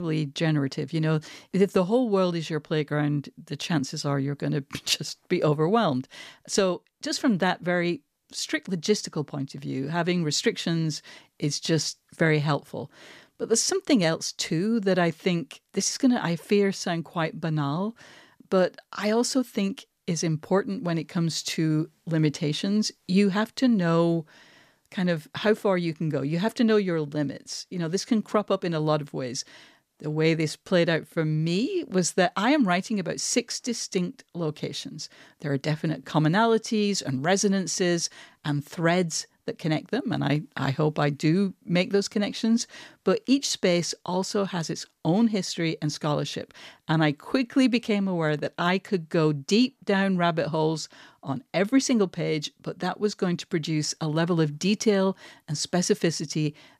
generative. You know, if the whole world is your playground, the chances are you're going to just be overwhelmed. So, just from that very strict logistical point of view, having restrictions is just very helpful. But there's something else too that I think this is going to I fear sound quite banal, but I also think is important when it comes to limitations, you have to know Kind of how far you can go. You have to know your limits. You know, this can crop up in a lot of ways. The way this played out for me was that I am writing about six distinct locations. There are definite commonalities and resonances and threads that connect them and I, I hope i do make those connections but each space also has its own history and scholarship and i quickly became aware that i could go deep down rabbit holes on every single page but that was going to produce a level of detail and specificity